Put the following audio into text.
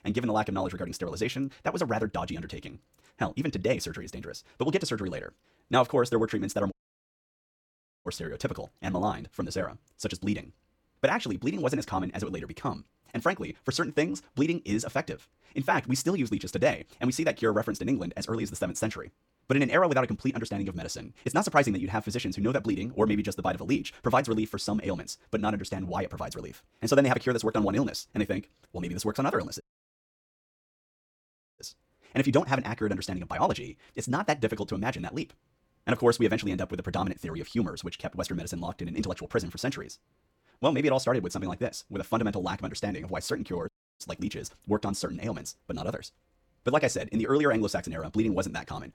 and given the lack of knowledge regarding sterilization, that was a rather dodgy undertaking. Hell, even today surgery is dangerous, but we'll get to surgery later. Now, of course, there were treatments that are more stereotypical and maligned from this era, such as bleeding. But actually, bleeding wasn't as common as it would later become. And frankly, for certain things, bleeding is effective. In fact, we still use leeches today, and we see that cure referenced in England as early as the 7th century. But in an era without a complete understanding of medicine, it's not surprising that you'd have physicians who know that bleeding, or maybe just the bite of a leech, provides relief for some ailments, but not understand why it provides relief. And so then they have a cure that's worked on one illness, and they think, well, maybe this works on other illnesses. And if you don't have an accurate understanding of biology, it's not that difficult to imagine that leap. And of course, we eventually end up with the predominant theory of humors, which kept Western medicine locked in an intellectual prison for centuries. Well, maybe it all started with something like this, with a fundamental lack of understanding of why certain cures, like leeches, worked on certain ailments, but not others. But like I said, in the earlier Anglo Saxon era, bleeding wasn't that common,